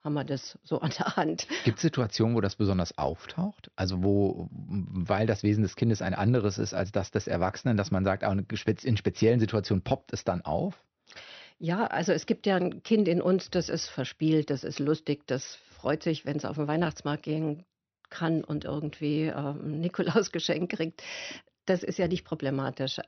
haben wir das so an der Hand. Gibt Situationen, wo das besonders auftaucht? Also wo, weil das Wesen des Kindes ein anderes ist als das des Erwachsenen, dass man sagt, in speziellen Situationen poppt es dann auf? Ja, also es gibt ja ein Kind in uns, das ist verspielt, das ist lustig, das freut sich, wenn es auf den Weihnachtsmarkt gehen kann und irgendwie äh, ein Nikolausgeschenk kriegt. Das ist ja nicht problematisch.